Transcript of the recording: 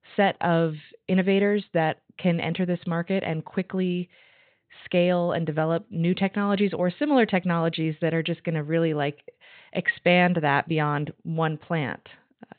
set of innovators that can enter this market and quickly scale and develop new technologies or similar technologies that are just going to really like expand that beyond one plant?